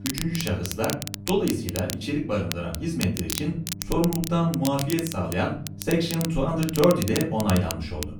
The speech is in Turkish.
üçüncü şahıslar dolayısıyla içerik barındıran hizmetler için sorumluluktan muafiyet sağlayan Section 230'de onaylanmış oldu.